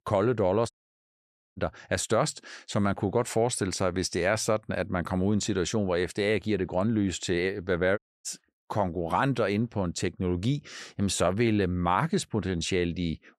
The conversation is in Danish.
kolde dollars kontanter er størst. Så man kunne godt forestille sig, hvis det er sådan, at man kommer ud i en situation, hvor FDA giver det grundlys til Bavarians konkurrenter ind på en teknologi, jamen så ville markedspotentialet i,